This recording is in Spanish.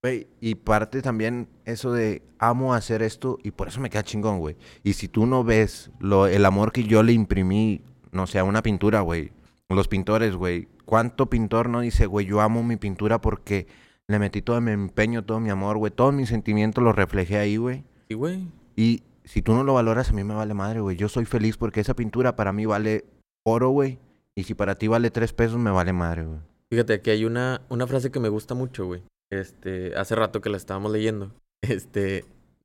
Wey, y parte también eso de amo hacer esto y por eso me queda chingón, güey. Y si tú no ves lo, el amor que yo le imprimí, no sé, a una pintura, güey, los pintores, güey, ¿cuánto pintor no dice, güey, yo amo mi pintura porque le metí todo mi empeño, todo mi amor, güey, todos mis sentimiento lo reflejé ahí, güey? Sí, güey. Y si tú no lo valoras, a mí me vale madre, güey. Yo soy feliz porque esa pintura para mí vale oro, güey. Y si para ti vale tres pesos, me vale madre, güey. Fíjate, aquí hay una, una frase que me gusta mucho, güey. Este, hace rato que la estábamos leyendo. Este,